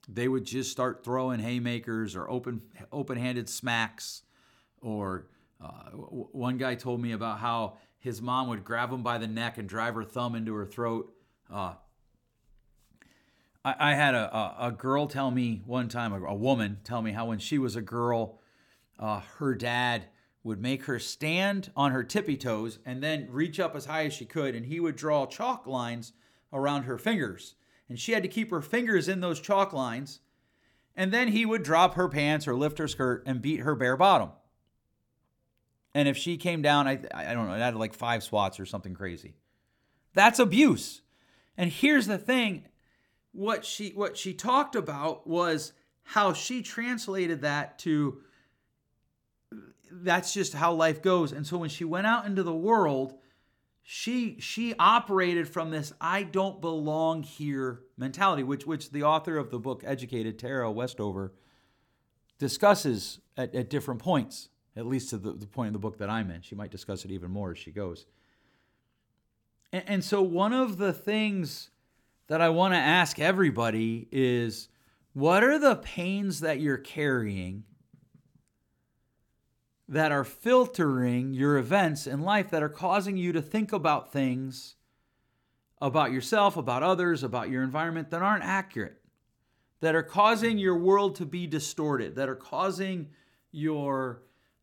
They would just start throwing haymakers or open, open-handed smacks. Or uh, w- one guy told me about how his mom would grab him by the neck and drive her thumb into her throat, uh, I had a, a girl tell me one time, a woman tell me how when she was a girl, uh, her dad would make her stand on her tippy toes and then reach up as high as she could and he would draw chalk lines around her fingers. And she had to keep her fingers in those chalk lines and then he would drop her pants or lift her skirt and beat her bare bottom. And if she came down, I, I don't know, it had like five swats or something crazy. That's abuse. And here's the thing, what she what she talked about was how she translated that to that's just how life goes. And so when she went out into the world, she she operated from this I don't belong here mentality, which which the author of the book Educated, Tara Westover, discusses at, at different points, at least to the, the point of the book that I'm in. She might discuss it even more as she goes. and, and so one of the things that I want to ask everybody is what are the pains that you're carrying that are filtering your events in life that are causing you to think about things about yourself, about others, about your environment that aren't accurate, that are causing your world to be distorted, that are causing your